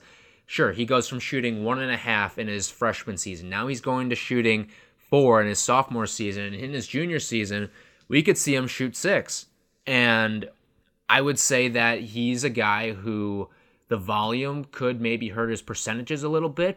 sure, he goes from shooting one and a half in his freshman season. Now he's going to shooting four in his sophomore season. And in his junior season, we could see him shoot six. And I would say that he's a guy who the volume could maybe hurt his percentages a little